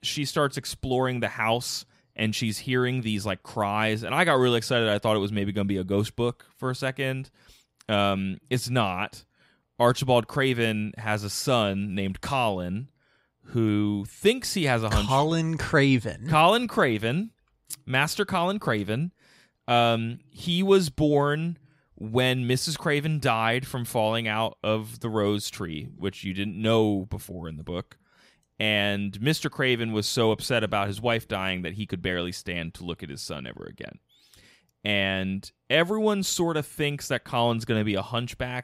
she starts exploring the house and she's hearing these like cries and I got really excited I thought it was maybe going to be a ghost book for a second. Um it's not. Archibald Craven has a son named Colin who thinks he has a hundred. Colin Craven. Colin Craven, Master Colin Craven, um he was born when mrs. craven died from falling out of the rose tree, which you didn't know before in the book. and mr. craven was so upset about his wife dying that he could barely stand to look at his son ever again. and everyone sort of thinks that colin's going to be a